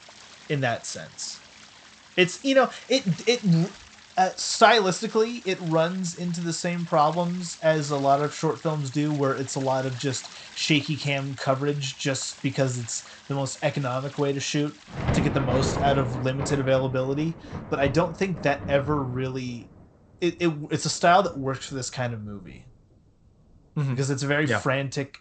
in that sense. It's you know it it. it uh, stylistically it runs into the same problems as a lot of short films do where it's a lot of just shaky cam coverage just because it's the most economic way to shoot to get the most out of limited availability but i don't think that ever really it, it, it's a style that works for this kind of movie because mm-hmm. it's a very yeah. frantic